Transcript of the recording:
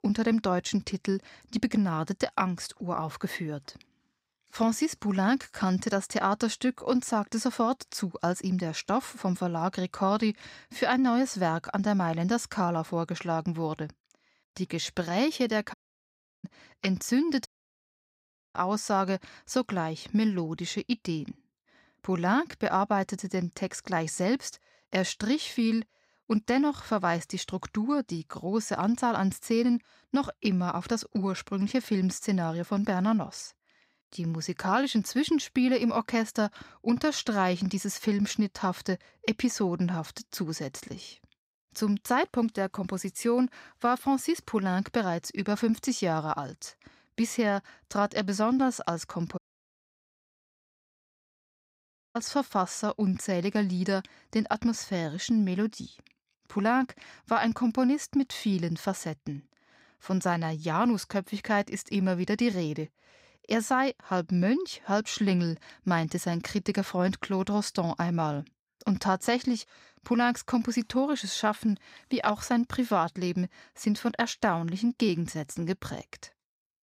unter dem deutschen Titel »Die begnadete Angstuhr« aufgeführt. Francis boulain kannte das Theaterstück und sagte sofort zu, als ihm der Stoff vom Verlag Ricordi für ein neues Werk an der Mailänder Skala vorgeschlagen wurde. Die Gespräche der karmeliterinnen entzündeten eigener Aussage sogleich melodische Ideen. Poulenc bearbeitete den Text gleich selbst, er strich viel und dennoch verweist die Struktur, die große Anzahl an Szenen, noch immer auf das ursprüngliche Filmszenario von Bernanos. Die musikalischen Zwischenspiele im Orchester unterstreichen dieses filmschnitthafte, episodenhafte zusätzlich. Zum Zeitpunkt der Komposition war Francis Poulenc bereits über 50 Jahre alt. Bisher trat er besonders als Komponist als Verfasser unzähliger Lieder, den atmosphärischen Melodie. Poulenc war ein Komponist mit vielen Facetten. Von seiner Janusköpfigkeit ist immer wieder die Rede. Er sei halb Mönch, halb Schlingel, meinte sein Kritikerfreund Freund Claude Rostand einmal. Und tatsächlich, Poulenc's kompositorisches Schaffen wie auch sein Privatleben sind von erstaunlichen Gegensätzen geprägt.